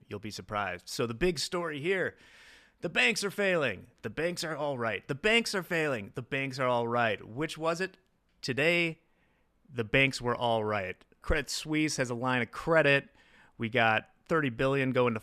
You'll be surprised. So, the big story here the banks are failing. The banks are all right. The banks are failing. The banks are all right. Which was it today? The banks were all right. Credit Suisse has a line of credit. We got 30 billion going to